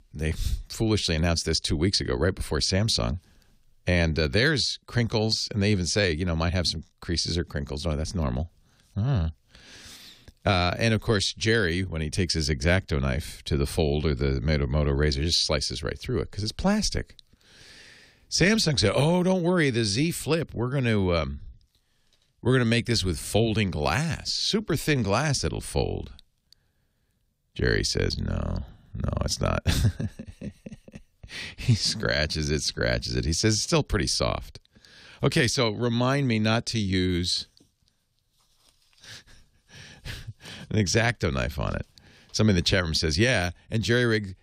they foolishly announced this two weeks ago, right before Samsung. And uh, there's crinkles, and they even say, you know, might have some creases or crinkles. No, oh, that's normal. Uh, and of course, Jerry, when he takes his exacto knife to the fold or the Moto, Moto Razor, just slices right through it because it's plastic. Samsung said, "Oh, don't worry, the Z Flip. We're going to um, we're going to make this with folding glass, super thin glass that'll fold." Jerry says, no, no, it's not. he scratches it, scratches it. He says it's still pretty soft. Okay, so remind me not to use an X-Acto knife on it. Somebody in the chat room says, yeah, and Jerry